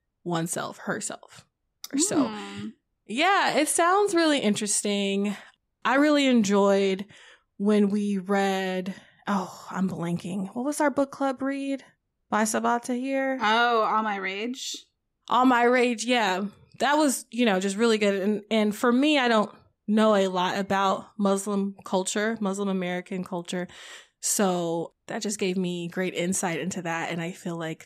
oneself, herself, or mm-hmm. so. Yeah, it sounds really interesting. I really enjoyed when we read. Oh, I'm blanking. What was our book club read by Sabata here? Oh, All My Rage. All My Rage. Yeah. That was, you know, just really good. And, and for me, I don't know a lot about Muslim culture, Muslim American culture. So that just gave me great insight into that. And I feel like